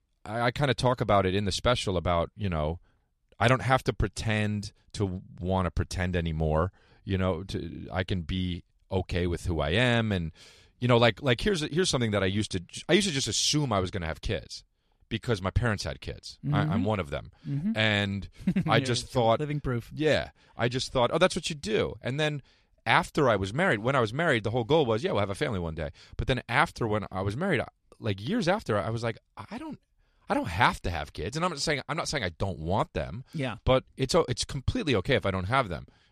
I kind of talk about it in the special about you know, I don't have to pretend to want to pretend anymore. You know, to I can be okay with who I am and you know, like like here's here's something that I used to I used to just assume I was going to have kids because my parents had kids. Mm-hmm. I, I'm one of them, mm-hmm. and I just thought living proof. Yeah, I just thought oh that's what you do. And then after I was married, when I was married, the whole goal was yeah we'll have a family one day. But then after when I was married, like years after, I was like I don't. I don't have to have kids, and I'm not saying I'm not saying I don't want them. Yeah, but it's it's completely okay if I don't have them.